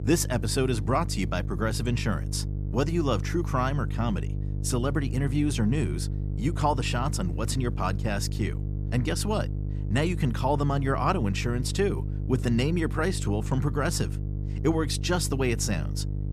This episode is brought to you by Progressive Insurance. Whether you love true crime or comedy, celebrity interviews or news, you call the shots on What's in Your Podcast queue. And guess what? Now, you can call them on your auto insurance too with the Name Your Price tool from Progressive. It works just the way it sounds.